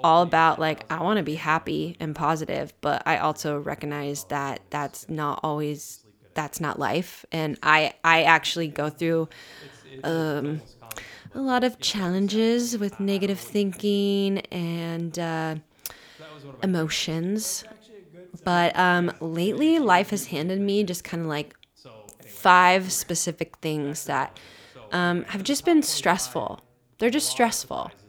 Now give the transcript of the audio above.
all about, like, I wanna be happy and positive, but I also recognize that that's not always. That's not life. And I, I actually go through um, a lot of challenges with negative thinking and uh, emotions. But um, lately, life has handed me just kind of like five specific things that um, have just been stressful. They're just stressful,